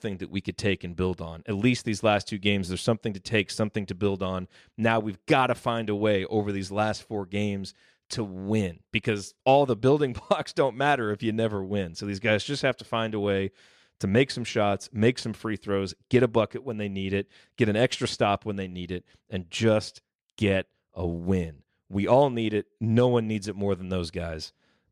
that we could take and build on. At least these last two games, there's something to take, something to build on. Now we've got to find a way over these last four games to win because all the building blocks don't matter if you never win. So these guys just have to find a way to make some shots, make some free throws, get a bucket when they need it, get an extra stop when they need it, and just get a win. We all need it. No one needs it more than those guys.